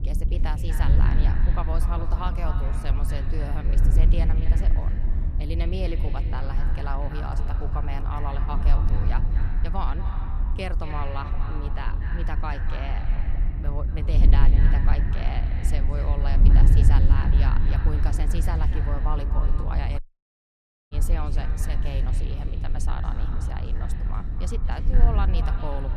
se pitää sisällään ja kuka voisi haluta hakeutua sellaiseen työhön, mistä se ei tiedä, mitä se on. Eli ne mielikuvat tällä hetkellä ohjaa sitä, kuka meidän alalle hakeutuu ja, ja vaan Kertomalla, mitä, mitä kaikkea me, vo, me tehdään ja mitä kaikkea se voi olla ja pitää sisällään, ja, ja kuinka sen sisälläkin voi valikoitua ja erikoistua, niin se on se, se keino siihen, mitä me saadaan ihmisiä innostumaan. Ja sitten täytyy olla niitä